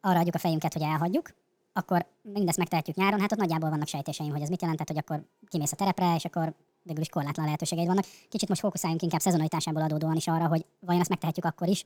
arra adjuk a fejünket, hogy elhagyjuk, akkor mindezt megtehetjük nyáron. Hát ott nagyjából vannak sejtéseim, hogy ez mit jelentett, hogy akkor kimész a terepre, és akkor végül is korlátlan lehetőségeid vannak. Kicsit most fókuszáljunk inkább szezonalitásából adódóan is arra, hogy vajon ezt megtehetjük akkor is,